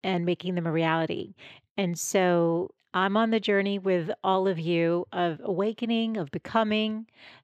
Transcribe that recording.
and making them a reality. And so I'm on the journey with all of you of awakening, of becoming,